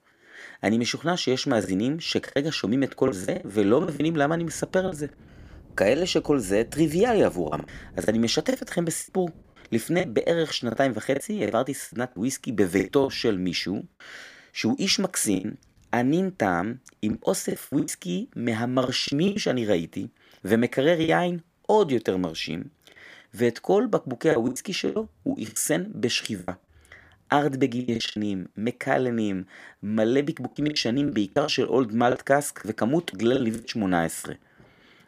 אני משוכנע שיש מאזינים שכרגע שומעים את כל זה ולא מבינים למה אני מספר על זה. כאלה שכל זה טריוויאלי עבורם, אז אני משתף אתכם בסיפור. לפני בערך שנתיים וחצי העברתי סדנת וויסקי בביתו של מישהו שהוא איש מקסים, ענין טעם, עם אוסף וויסקי מהמרשימים שאני ראיתי ומקרר יין עוד יותר מרשים ואת כל בקבוקי הוויסקי שלו הוא איחסן בשכיבה. ארדבגים ישנים, מקלנים, מלא בקבוקים ישנים בעיקר של אולד קאסק, וכמות גלל ליבת